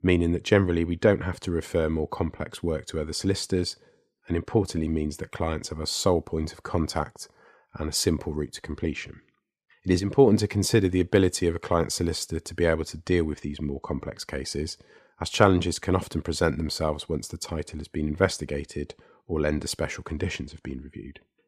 meaning that generally we don't have to refer more complex work to other solicitors, and importantly means that clients have a sole point of contact and a simple route to completion. It is important to consider the ability of a client solicitor to be able to deal with these more complex cases, as challenges can often present themselves once the title has been investigated or lender special conditions have been reviewed.